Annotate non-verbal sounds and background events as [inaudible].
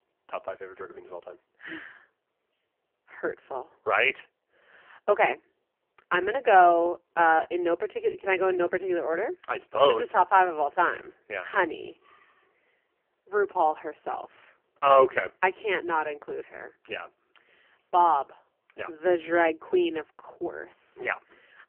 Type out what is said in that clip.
Top five favorite drug queens of all time. [gasps] Hurtful. Right. Okay. I'm going to go uh in no particular can I go in no particular order? I suppose. This is top 5 of all time. Yeah. Honey. RuPaul herself. Okay. I can't not include her. Yeah. Bob. Yeah. The Drag Queen of Course.